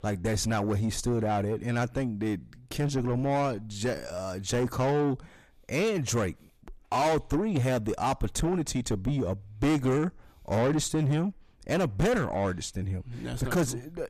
Like that's not what he stood out at. And I think that Kendrick Lamar, J. Uh, J. Cole, and Drake, all three, have the opportunity to be a bigger artist than him and a better artist than him. That's because